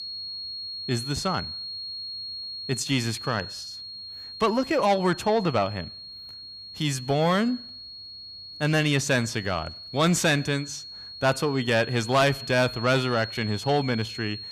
is the son. It's Jesus Christ. But look at all we're told about him. He's born, and then he ascends to God. One sentence, that's what we get his life, death, resurrection, his whole ministry